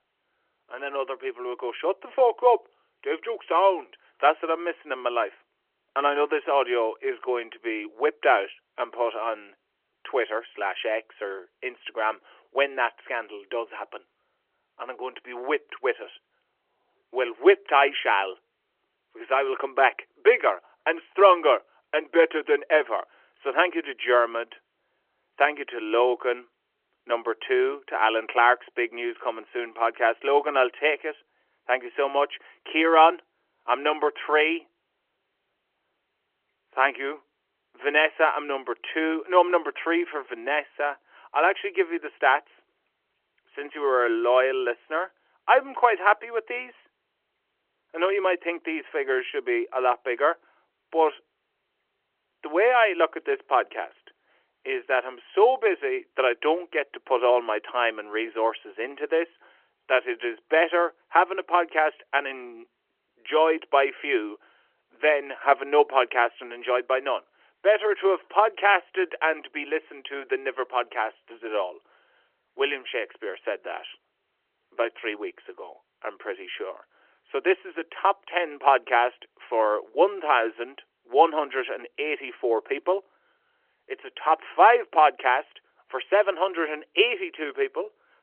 And then other people would go, Shut the fuck up, they have Joke's sound. That's what I'm missing in my life. And I know this audio is going to be whipped out and put on Twitter slash X or Instagram when that scandal does happen. And I'm going to be whipped with it. Well, whipped I shall. Because I will come back bigger and stronger and better than ever. So thank you to Jermid. Thank you to Logan. Number two to Alan Clark's Big News Coming Soon podcast. Logan, I'll take it. Thank you so much. Kieran, I'm number three. Thank you. Vanessa, I'm number 2. No, I'm number 3 for Vanessa. I'll actually give you the stats since you were a loyal listener. I'm quite happy with these. I know you might think these figures should be a lot bigger, but the way I look at this podcast is that I'm so busy that I don't get to put all my time and resources into this that it is better having a podcast and enjoyed by few. Then have a no podcast and enjoyed by none. Better to have podcasted and be listened to than never podcasted at all. William Shakespeare said that about three weeks ago, I'm pretty sure. So, this is a top 10 podcast for 1,184 people. It's a top 5 podcast for 782 people.